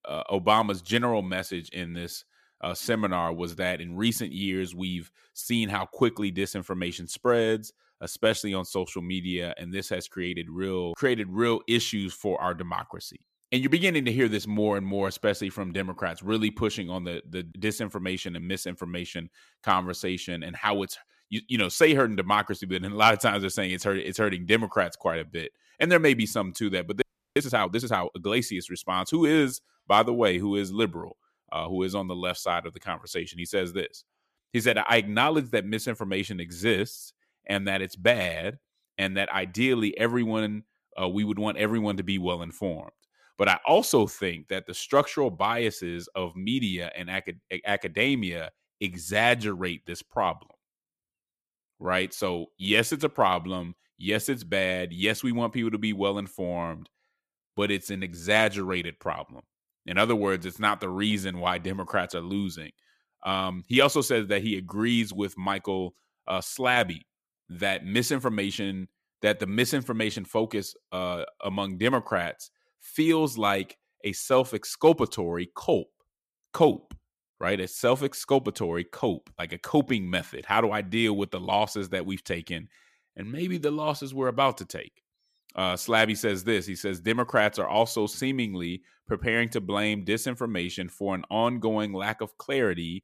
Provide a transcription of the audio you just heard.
obama's general message in this uh, seminar was that in recent years we've seen how quickly disinformation spreads especially on social media and this has created real created real issues for our democracy and you're beginning to hear this more and more, especially from Democrats, really pushing on the, the disinformation and misinformation conversation and how it's, you, you know, say hurting democracy, but then a lot of times they're saying it's hurting, it's hurting Democrats quite a bit. And there may be some to that, but this is how this is how Iglesias responds, who is, by the way, who is liberal, uh, who is on the left side of the conversation. He says this. He said, I acknowledge that misinformation exists and that it's bad and that ideally everyone uh, we would want everyone to be well informed but i also think that the structural biases of media and acad- academia exaggerate this problem right so yes it's a problem yes it's bad yes we want people to be well informed but it's an exaggerated problem in other words it's not the reason why democrats are losing um he also says that he agrees with michael uh, slabby that misinformation that the misinformation focus uh, among democrats feels like a self-exculpatory cope, cope, right? A self-exculpatory cope, like a coping method. How do I deal with the losses that we've taken? And maybe the losses we're about to take. Uh, Slabby says this, he says, Democrats are also seemingly preparing to blame disinformation for an ongoing lack of clarity